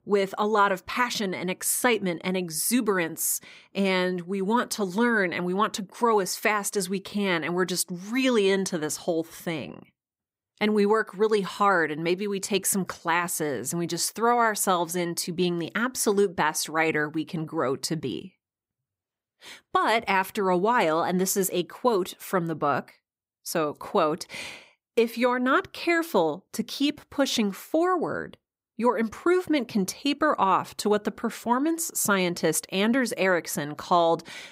with a lot of passion and excitement and exuberance, and we want to learn and we want to grow as fast as we can, and we're just really into this whole thing and we work really hard and maybe we take some classes and we just throw ourselves into being the absolute best writer we can grow to be but after a while and this is a quote from the book so quote if you're not careful to keep pushing forward your improvement can taper off to what the performance scientist Anders Ericsson called